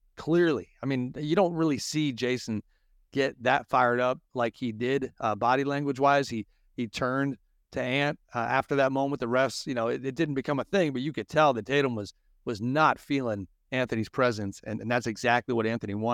clearly. I mean, you don't really see Jason get that fired up like he did uh body language wise. He he turned to ant uh, after that moment the refs, you know it, it didn't become a thing but you could tell that tatum was was not feeling anthony's presence and, and that's exactly what anthony